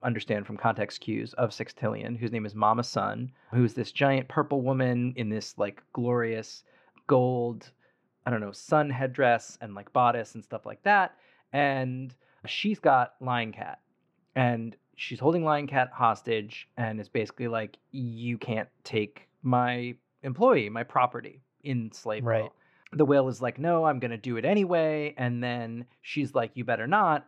understand from context cues of Sextillion, whose name is Mama Sun, who's this giant purple woman in this like glorious gold, I don't know, sun headdress and like bodice and stuff like that. And she's got Lion Cat and she's holding lioncat hostage and is basically like you can't take my employee my property in slavery right. the whale is like no i'm going to do it anyway and then she's like you better not